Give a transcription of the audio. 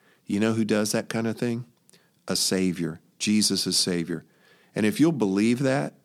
You know who does that kind of thing? A Savior, Jesus is Savior. And if you'll believe that,